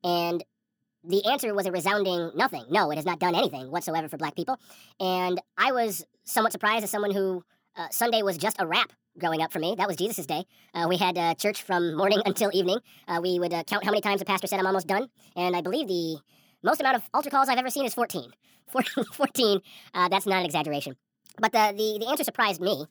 And the answer was a resounding nothing. No, it has not done anything whatsoever for black people. And I was somewhat surprised as someone who, uh, Sunday was just a wrap growing up for me. That was Jesus' day. Uh, we had uh, church from morning until evening. Uh, we would uh, count how many times the pastor said, I'm almost done. And I believe the most amount of altar calls I've ever seen is 14. Four- 14. Uh, that's not an exaggeration. But the, the, the answer surprised me.